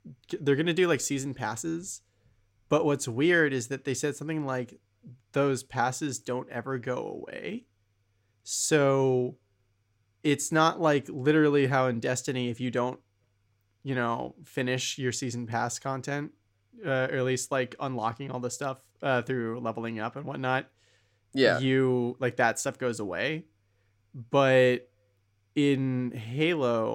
they're gonna do like season passes but what's weird is that they said something like those passes don't ever go away so it's not like literally how in destiny if you don't you know finish your season pass content uh, or at least, like, unlocking all the stuff uh, through leveling up and whatnot. Yeah. You, like, that stuff goes away. But in Halo,